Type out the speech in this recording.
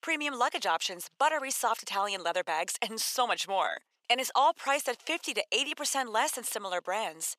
premium luggage options, buttery soft Italian leather bags, and so much more. And it's all priced at 50 to 80% less than similar brands.